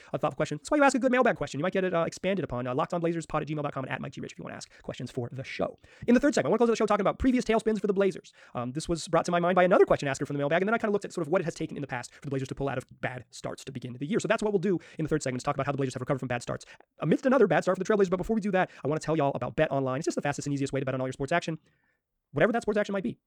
a thoughtful question that's why you ask a good mailbag question you might get it uh, expanded upon uh, locked on blazers Pod at gmail.com and at mike g rich if you want to ask questions for the show in the third segment i want to close out the show talking about previous tailspins for the blazers um, this was brought to my mind by another question asker from the mailbag and then i kind of looked at sort of what it has taken in the past for the blazers to Pull out of bad starts to begin the year. So that's what we'll do in the third segment is talk about how the Blazers have recovered from bad starts amidst another bad start for the Trailblazers. But before we do that, I want to tell y'all about Bet Online. It's just the fastest and easiest way to bet on all your sports action, whatever that sports action might be.